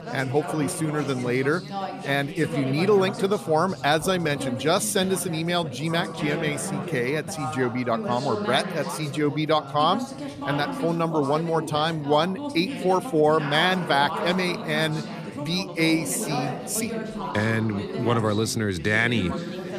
and hopefully, sooner than later. And if you need a link to the form, as I mentioned, just send us an email gmac G-M-A-C-K, at cjob dot or brett at cjob dot and that phone number one more time one one eight four four manvac M-A-N-V-A-C-C. and one of our listeners, Danny,